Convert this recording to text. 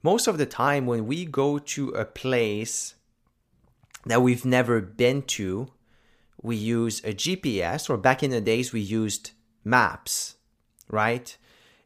Most of the time, when we go to a place that we've never been to, we use a GPS, or back in the days, we used maps, right?